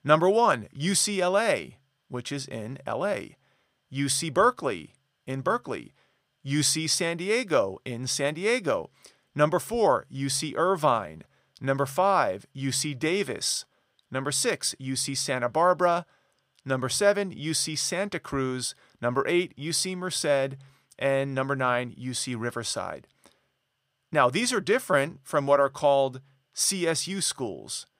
Number one, UCLA, which is in LA, UC Berkeley, in Berkeley. UC San Diego in San Diego. Number four, UC Irvine. Number five, UC Davis. Number six, UC Santa Barbara. Number seven, UC Santa Cruz. Number eight, UC Merced. And number nine, UC Riverside. Now, these are different from what are called CSU schools